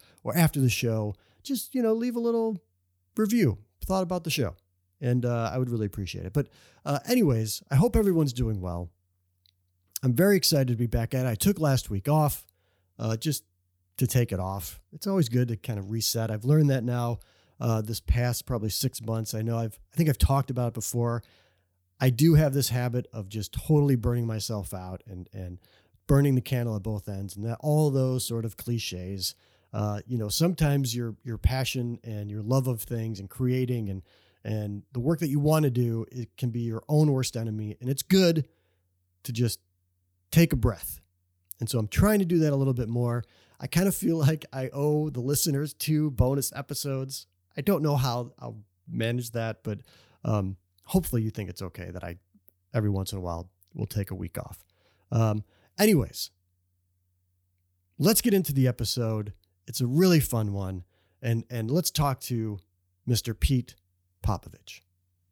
or after the show, just you know leave a little review, thought about the show, and uh, I would really appreciate it. But uh, anyways, I hope everyone's doing well. I'm very excited to be back at. it. I took last week off, uh, just to take it off. It's always good to kind of reset. I've learned that now. Uh, this past probably six months, I know I've. I think I've talked about it before. I do have this habit of just totally burning myself out and and burning the candle at both ends and that, all those sort of cliches. Uh, you know, sometimes your your passion and your love of things and creating and and the work that you want to do it can be your own worst enemy. And it's good to just take a breath and so i'm trying to do that a little bit more i kind of feel like i owe the listeners two bonus episodes i don't know how i'll manage that but um, hopefully you think it's okay that i every once in a while will take a week off um, anyways let's get into the episode it's a really fun one and and let's talk to mr pete popovich